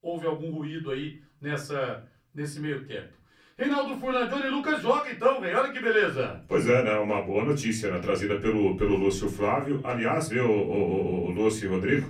houve algum ruído aí nessa nesse meio tempo. Reinaldo Furlan, e Lucas Joga, então, hein? olha que beleza. Pois é, né, uma boa notícia, né, trazida pelo, pelo Lúcio Flávio, aliás, viu, o, o, o Lúcio e Rodrigo,